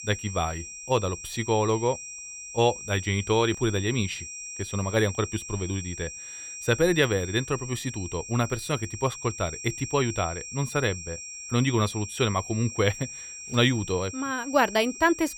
da chi vai? O dallo psicologo o dai genitori oppure dagli amici, che sono magari ancora più sprovveduti di te. Sapere di avere dentro il proprio istituto una persona che ti può ascoltare e ti può aiutare non sarebbe... Non dico una soluzione, ma comunque un aiuto. Ma guarda, in tante